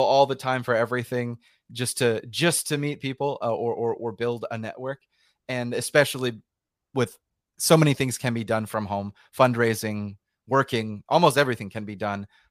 all the time for everything just to just to meet people uh, or, or or build a network and especially with so many things can be done from home fundraising working almost everything can be done